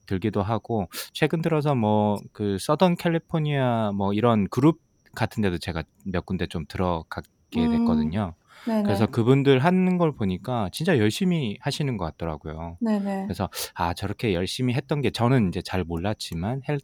들기도 하고 최근 들어서 뭐그 서던 캘리포니아 뭐 이런 그룹 같은데도 제가 몇 군데 좀 들어갔게 음. 됐거든요. 그래서 네네. 그분들 하는 걸 보니까 진짜 열심히 하시는 것 같더라고요. 네네. 그래서, 아, 저렇게 열심히 했던 게, 저는 이제 잘 몰랐지만,